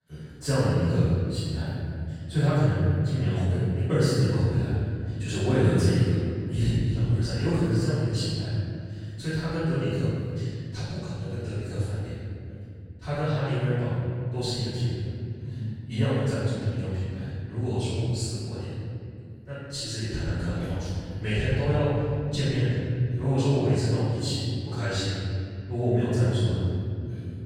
，这样的一个心态。所以他可能今年回二四年会回来，就是为了这一个以伊朗而战，有可能是这样的一个心态。所以他跟德里克，他不可能跟德里克翻脸。他跟哈尼 ·Rambo 都是一个 team 的，一样的赞助营养品牌。如果说我撕破脸，那其实也太难看了，没好处啊，每天都要。见面的，如果说我一直闹脾气不开心，如果我没有赞助了呢？